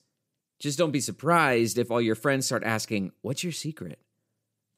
just don't be surprised if all your friends start asking what's your secret